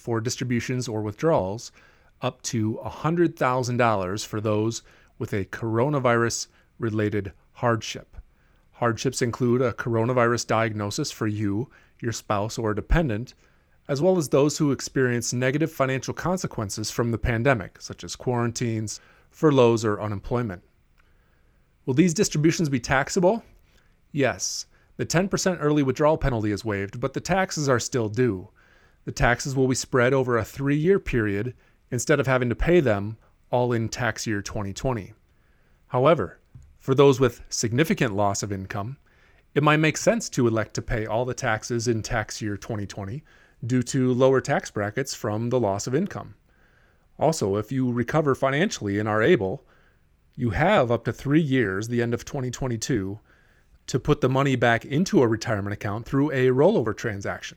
for distributions or withdrawals up to $100,000 for those with a coronavirus related hardship. Hardships include a coronavirus diagnosis for you, your spouse, or a dependent. As well as those who experience negative financial consequences from the pandemic, such as quarantines, furloughs, or unemployment. Will these distributions be taxable? Yes. The 10% early withdrawal penalty is waived, but the taxes are still due. The taxes will be spread over a three year period instead of having to pay them all in tax year 2020. However, for those with significant loss of income, it might make sense to elect to pay all the taxes in tax year 2020. Due to lower tax brackets from the loss of income. Also, if you recover financially and are able, you have up to three years, the end of 2022, to put the money back into a retirement account through a rollover